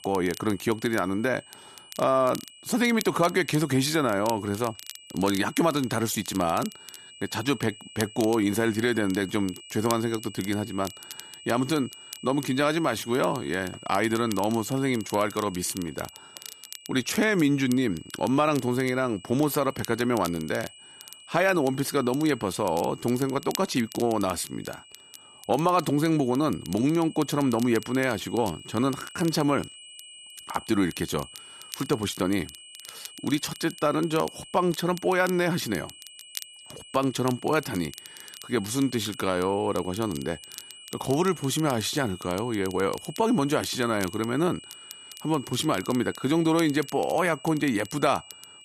예, 그런 기억들이 나는데, 아 선생님이 또그 학교에 계속 계시잖아요. 그래서, 뭐, 학교마다 좀 다를 수 있지만, 자주 뵙고 인사를 드려야 되는데, 좀 죄송한 생각도 들긴 하지만, 예, 아무튼 너무 긴장하지 마시고요. 예, 아이들은 너무 선생님 좋아할 거라고 믿습니다. 우리 최민주님, 엄마랑 동생이랑 보모사로 백화점에 왔는데, 하얀 원피스가 너무 예뻐서 동생과 똑같이 입고 나왔습니다. 엄마가 동생 보고는 목련꽃처럼 너무 예쁘네 하시고, 저는 한참을 앞뒤로 이렇게 저 훑어보시더니, 우리 첫째 딸은 저 호빵처럼 뽀얗네 하시네요. 호빵처럼 뽀얗다니. 그게 무슨 뜻일까요? 라고 하셨는데, 거울을 보시면 아시지 않을까요? 예, 호빵이 뭔지 아시잖아요. 그러면은 한번 보시면 알 겁니다. 그 정도로 이제 뽀얗고 이제 예쁘다.